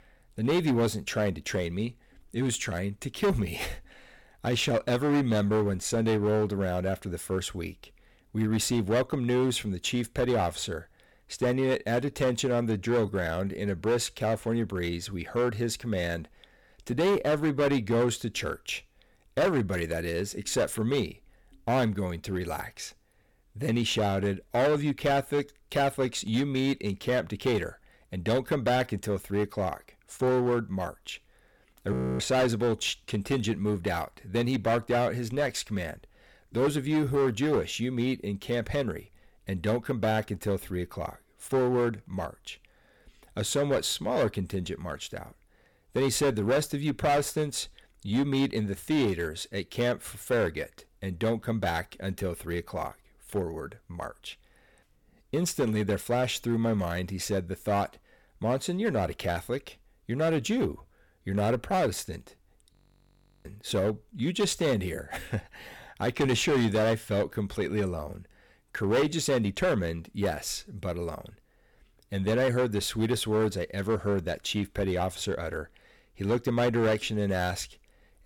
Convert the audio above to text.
The Navy wasn't trying to train me, it was trying to kill me. I shall ever remember when Sunday rolled around after the first week. We received welcome news from the chief petty officer. Standing at attention on the drill ground in a brisk California breeze, we heard his command Today, everybody goes to church. Everybody, that is, except for me. I'm going to relax. Then he shouted, All of you Catholic, Catholics, you meet in Camp Decatur and don't come back until three o'clock. Forward, march. A sizable ch- contingent moved out. Then he barked out his next command. Those of you who are Jewish, you meet in Camp Henry and don't come back until three o'clock. Forward, march. A somewhat smaller contingent marched out. Then he said, The rest of you Protestants, you meet in the theaters at Camp Farragut and don't come back until three o'clock. Forward march. Instantly there flashed through my mind, he said, the thought, Monson, you're not a Catholic, you're not a Jew, you're not a Protestant, Mormon, so you just stand here. I can assure you that I felt completely alone courageous and determined, yes, but alone. And then I heard the sweetest words I ever heard that chief petty officer utter. He looked in my direction and asked,